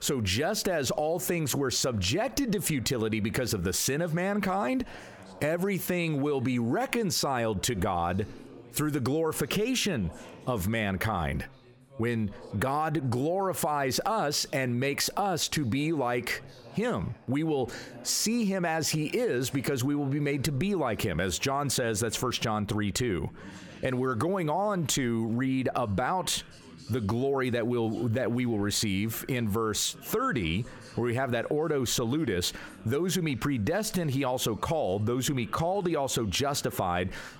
So, just as all things were subjected to futility because of the sin of mankind, everything will be reconciled to God through the glorification of mankind. When God glorifies us and makes us to be like him, we will see him as he is because we will be made to be like him, as John says, that's 1 John 3 2. And we're going on to read about the glory that will that we will receive in verse 30, where we have that Ordo Salutis. Those whom he predestined, he also called, those whom he called, he also justified,